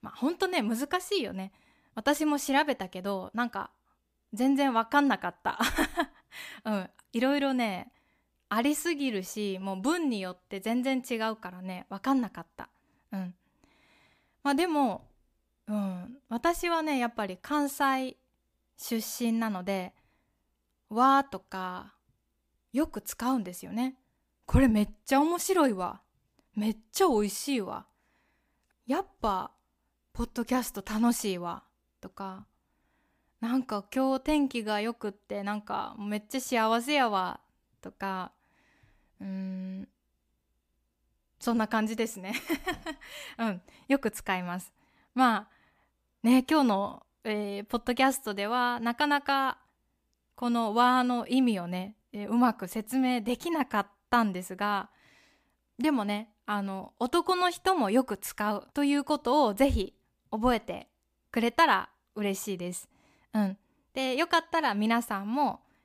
まあほんとね難しいよね私も調べたけどなんか全然わかんなかったいろいろねありすぎるしもう文によって全然違うからねわかんなかったうんまあでも、うん、私はねやっぱり関西出身なのでわーとかよよく使うんですよねこれめっちゃ面白いわめっちゃおいしいわやっぱポッドキャスト楽しいわとかなんか今日天気がよくってなんかめっちゃ幸せやわとかうんそんな感じですね 、うん、よく使いますまあね今日の、えー、ポッドキャストではなかなかこの和の意味をね、うまく説明できなかったんですが、でもね、あの、男の人もよく使うということをぜひ覚えてくれたら嬉しいです。うん。で、よかったら皆さんも